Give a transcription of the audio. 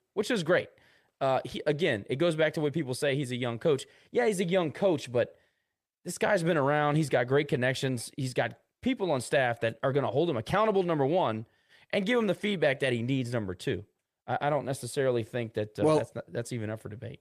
which is great. Uh, he again, it goes back to what people say—he's a young coach. Yeah, he's a young coach, but this guy's been around. He's got great connections. He's got people on staff that are going to hold him accountable, number one, and give him the feedback that he needs, number two. I, I don't necessarily think that uh, well, that's, not, that's even up for